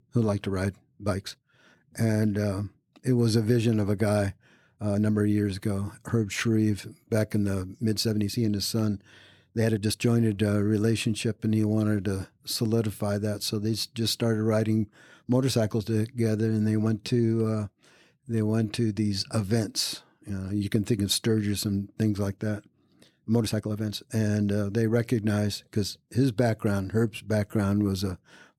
who like to ride bikes. And uh, it was a vision of a guy. Uh, a number of years ago, Herb Shreve, back in the mid '70s, he and his son, they had a disjointed uh, relationship, and he wanted to solidify that. So they just started riding motorcycles together, and they went to uh, they went to these events. Uh, you can think of Sturgis and things like that, motorcycle events. And uh, they recognized because his background, Herb's background, was a